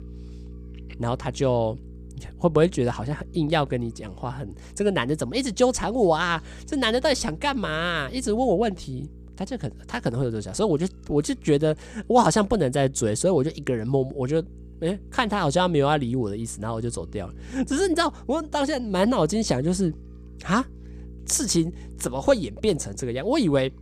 ，然后他就。会不会觉得好像硬要跟你讲话很？很这个男的怎么一直纠缠我啊？这男的到底想干嘛、啊？一直问我问题，他就可能他可能会有这种想，所以我就我就觉得我好像不能再追，所以我就一个人默默，我就哎看他好像没有要理我的意思，然后我就走掉只是你知道，我到现在满脑筋想就是啊，事情怎么会演变成这个样？我以为